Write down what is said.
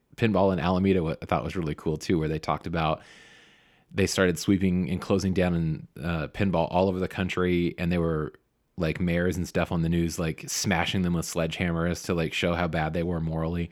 pinball in Alameda what I thought was really cool too, where they talked about they started sweeping and closing down and uh, pinball all over the country, and they were like mayors and stuff on the news like smashing them with sledgehammers to like show how bad they were morally.